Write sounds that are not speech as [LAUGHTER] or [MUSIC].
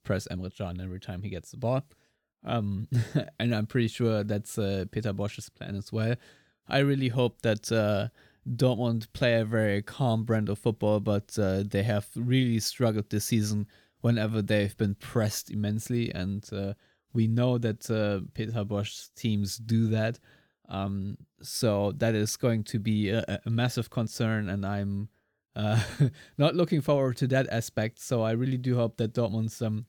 press emre Can every time he gets the ball um [LAUGHS] and i'm pretty sure that's uh, peter bosch's plan as well i really hope that uh Dortmund play a very calm brand of football, but uh, they have really struggled this season whenever they've been pressed immensely. And uh, we know that uh, Peter Bosch's teams do that. Um, so that is going to be a, a massive concern. And I'm uh, [LAUGHS] not looking forward to that aspect. So I really do hope that Dortmund's um,